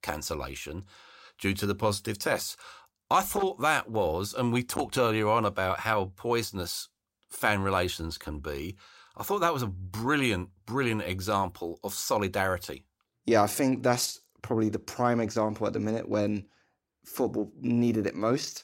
cancellation due to the positive tests. I thought that was, and we talked earlier on about how poisonous fan relations can be. I thought that was a brilliant, brilliant example of solidarity. Yeah, I think that's probably the prime example at the minute when football needed it most,